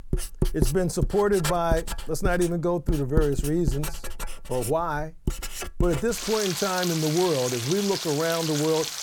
It's been supported by, let's not even go through the various reasons or why, but at this point in time in the world, as we look around the world